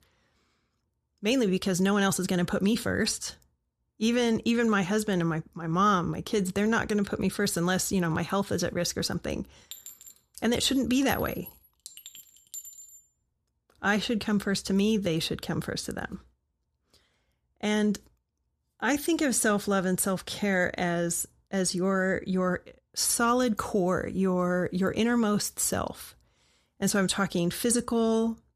mainly because no one else is going to put me first. Even even my husband and my my mom, my kids, they're not going to put me first unless you know my health is at risk or something. And it shouldn't be that way. I should come first to me. They should come first to them. And. I think of self-love and self-care as, as your, your solid core, your your innermost self. And so I'm talking physical,